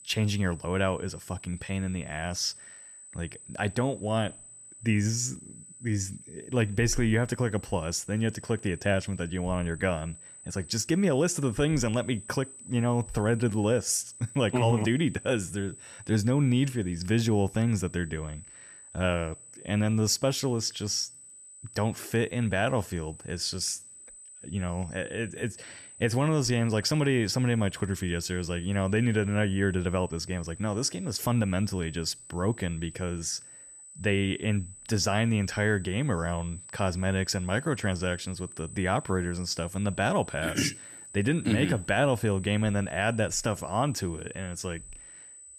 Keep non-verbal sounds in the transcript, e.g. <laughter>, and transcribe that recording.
changing your loadout is a fucking pain in the ass. Like I don't want. These, these like basically you have to click a plus, then you have to click the attachment that you want on your gun. It's like just give me a list of the things and let me click. You know, threaded list. <laughs> like Call mm-hmm. of Duty does. There, there's no need for these visual things that they're doing. Uh, and then the specialists just don't fit in Battlefield. It's just you know, it, it's it's one of those games. Like somebody, somebody in my Twitter feed yesterday was like, you know, they needed another year to develop this game. I like, no, this game is fundamentally just broken because. They in designed the entire game around cosmetics and microtransactions with the, the operators and stuff and the battle pass. <clears> they didn't <throat> make a battlefield game and then add that stuff onto it. And it's like,